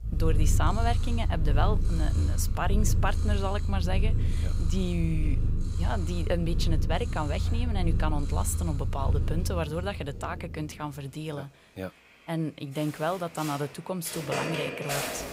Door die samenwerkingen heb je wel een, een sparringspartner, zal ik maar zeggen, ja. die, u, ja, die een beetje het werk kan wegnemen en je kan ontlasten op bepaalde punten, waardoor dat je de taken kunt gaan verdelen. Ja. Ja. En ik denk wel dat dat naar de toekomst toe belangrijker wordt.